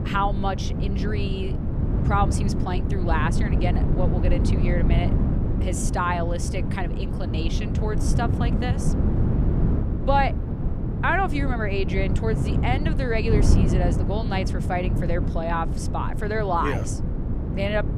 how much injury problems he was playing through last year. And again, what we'll get into here in a minute his stylistic kind of inclination towards stuff like this. But. I don't know if you remember, Adrian, towards the end of the regular season, as the Golden Knights were fighting for their playoff spot, for their lives, yeah. they ended up